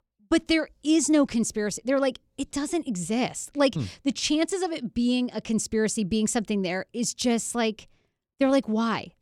but there is no conspiracy. They're like it doesn't exist. Like mm. the chances of it being a conspiracy being something there is just like they're like, why?